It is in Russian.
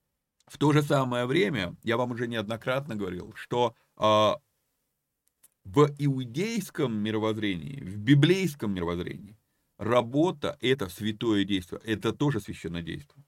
в то же самое время я вам уже неоднократно говорил, что э, в иудейском мировоззрении, в библейском мировоззрении работа это святое действие, это тоже священное действие.